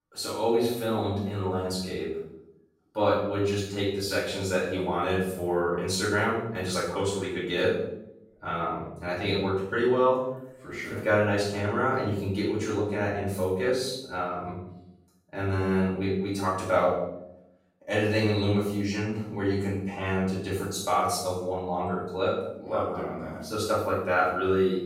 so always filmed in landscape. But would just take the sections that he wanted for Instagram and just like post what he could get, um, and I think it worked pretty well, for sure. You've got a nice camera, and you can get what you're looking at in focus. Um, and then we we talked about editing in Luma where you can pan to different spots of one longer clip. Love um, doing that. So stuff like that really